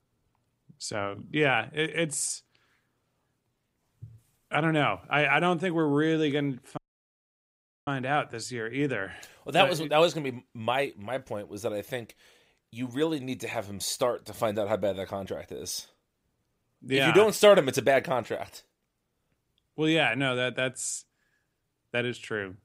so yeah it, it's i don't know i i don't think we're really going to find out this year either well that but, was that was going to be my my point was that i think you really need to have him start to find out how bad that contract is yeah. if you don't start him it's a bad contract well yeah no that that's that is true. Uh,